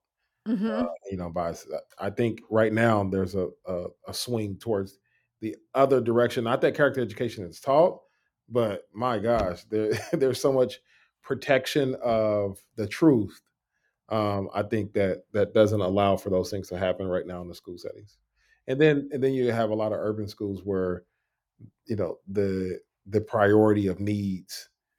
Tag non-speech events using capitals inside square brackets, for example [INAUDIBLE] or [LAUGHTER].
mm-hmm. uh, you know by i think right now there's a, a, a swing towards the other direction not that character education is taught but my gosh there [LAUGHS] there's so much protection of the truth um i think that that doesn't allow for those things to happen right now in the school settings and then and then you have a lot of urban schools where you know the the priority of needs